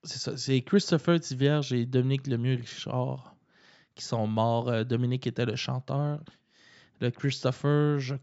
Euh, c'est, ça, c'est Christopher vierge et Dominique Lemieux-Richard qui sont morts. Dominique était le chanteur. Le Christopher, je